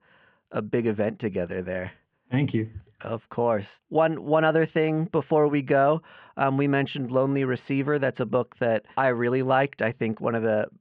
a big event together there. Thank you. Of course. One one other thing before we go, um, we mentioned Lonely Receiver. That's a book that I really liked. I think one of the